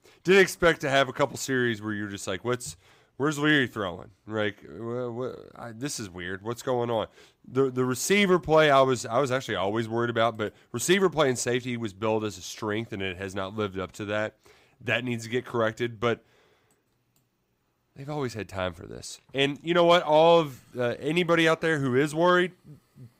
didn't expect to have a couple series where you're just like, what's where's leary throwing right like, this is weird what's going on the, the receiver play I was, I was actually always worried about but receiver play and safety was billed as a strength and it has not lived up to that that needs to get corrected but they've always had time for this and you know what all of uh, anybody out there who is worried